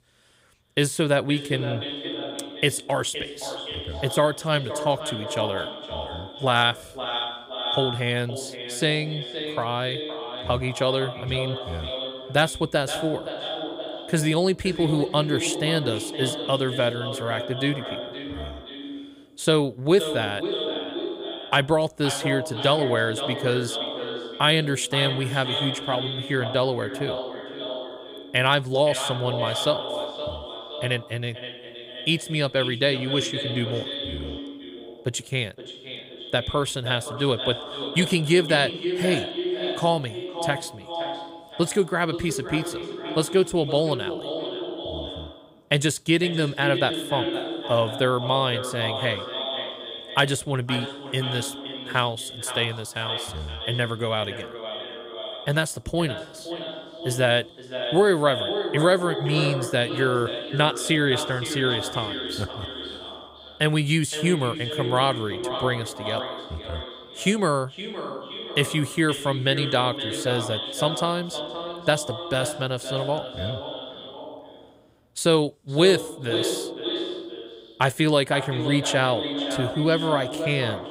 Is so that we can, it's our space. Okay. It's our time to talk to each other, mm-hmm. laugh, hold hands, sing, cry, yeah. hug each other. I yeah. mean. Yeah. That's what that's for. Cause the only people who understand us is other veterans or active duty people. Yeah. So with that, I brought this here to Delaware because I understand we have a huge problem here in Delaware too. And I've lost someone myself. Hmm. And it and it eats me up every day. You wish you can do more. Yeah. But you can't. That person has to do it. But you can give that, hey, call me, text me let's go grab a piece of pizza let's go to a bowling alley mm-hmm. and just getting them out of that funk of their mind saying hey i just want to be in this house and stay in this house yeah. and never go out again and that's the point of this is that we're irreverent irreverent means that you're not serious during serious times and we use humor and camaraderie to bring us together okay. humor if you hear from many doctors says that sometimes that's the best medicine of all. Yeah. So, with this, I feel like I can reach out to whoever I can